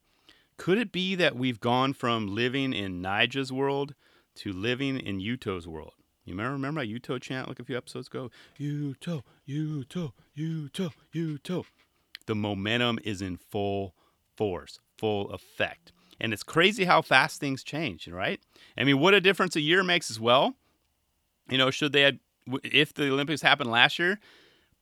could it be that we've gone from living in niger's world to living in Yuto's world you remember you To chant like a few episodes ago? Uto, Uto, Uto, to The momentum is in full force, full effect. And it's crazy how fast things change, right? I mean, what a difference a year makes as well. You know, should they had if the Olympics happened last year,